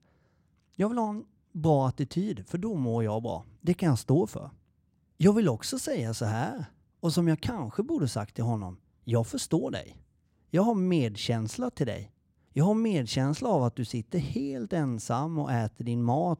Jag vill ha en bra attityd för då mår jag bra. Det kan jag stå för. Jag vill också säga så här och som jag kanske borde sagt till honom. Jag förstår dig. Jag har medkänsla till dig. Jag har medkänsla av att du sitter helt ensam och äter din